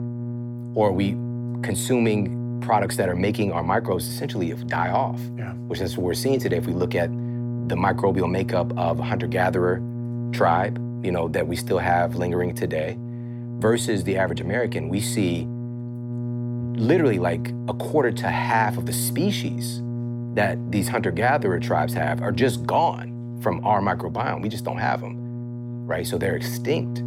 or are we consuming products that are making our microbes essentially die off yeah. which is what we're seeing today if we look at the microbial makeup of a hunter gatherer tribe you know that we still have lingering today versus the average american we see literally like a quarter to half of the species that these hunter gatherer tribes have are just gone from our microbiome we just don't have them right so they're extinct